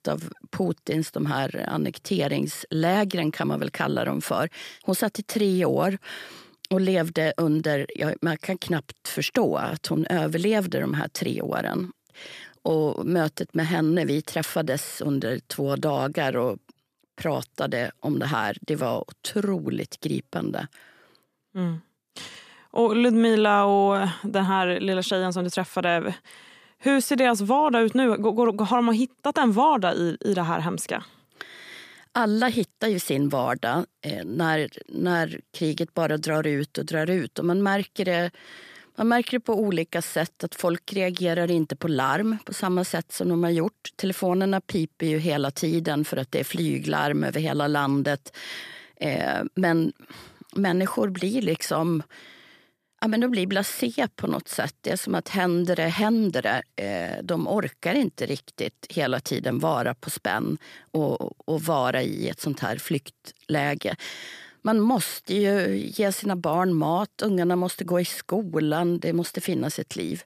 av Putins de här annekteringslägren kan man väl kalla dem för. Hon satt i tre år. Och levde under... Jag kan knappt förstå att hon överlevde de här tre åren. Och mötet med henne... Vi träffades under två dagar och pratade om det här. Det var otroligt gripande. Mm. Och Ludmila och den här lilla tjejen som du träffade... Hur ser deras vardag ut nu? Går, har de hittat en vardag i, i det här hemska? Alla hittar ju sin vardag när, när kriget bara drar ut och drar ut. Och man, märker det, man märker det på olika sätt. att Folk reagerar inte på larm på samma sätt som de har gjort. Telefonerna piper hela tiden för att det är flyglarm över hela landet. Men människor blir liksom... Ja, men de blir se på något sätt. Det är som att händer det, händer det. De orkar inte riktigt hela tiden vara på spänn och, och vara i ett sånt här flyktläge. Man måste ju ge sina barn mat, ungarna måste gå i skolan. Det måste finnas ett liv.